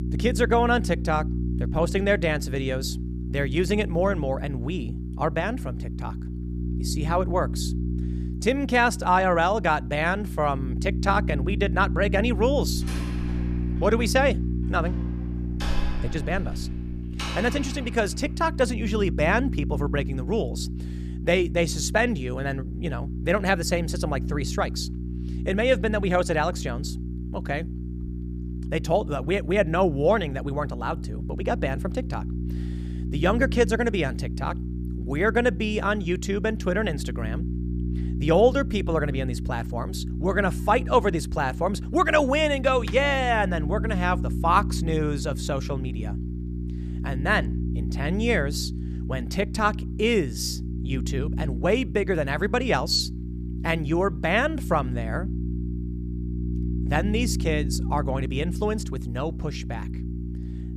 The kids are going on TikTok. They're posting their dance videos. They're using it more and more, and we are banned from TikTok. You see how it works. Timcast IRL got banned from TikTok, and we did not break any rules. What do we say? Nothing. They just banned us. And that's interesting because TikTok doesn't usually ban people for breaking the rules. They, they suspend you and then, you know, they don't have the same system like three strikes. It may have been that we hosted Alex Jones. Okay. They told that we, we had no warning that we weren't allowed to, but we got banned from TikTok. The younger kids are going to be on TikTok. We're going to be on YouTube and Twitter and Instagram. The older people are going to be on these platforms. We're going to fight over these platforms. We're going to win and go, yeah. And then we're going to have the Fox News of social media. And then in 10 years, when TikTok is. YouTube and way bigger than everybody else, and you're banned from there, then these kids are going to be influenced with no pushback.